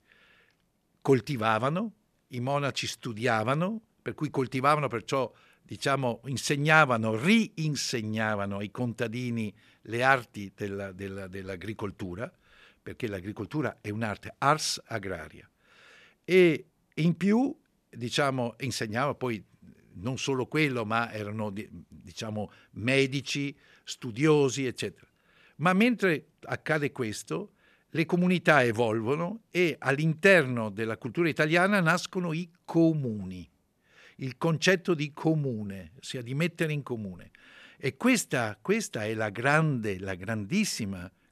coltivavano i monaci studiavano per cui coltivavano perciò Diciamo, insegnavano, reinsegnavano ai contadini le arti della, della, dell'agricoltura, perché l'agricoltura è un'arte, ars agraria, e in più diciamo, insegnava poi non solo quello, ma erano diciamo, medici, studiosi, eccetera. Ma mentre accade questo, le comunità evolvono e all'interno della cultura italiana nascono i comuni il concetto di comune, sia di mettere in comune. E questa, questa è la grande, la grandissima,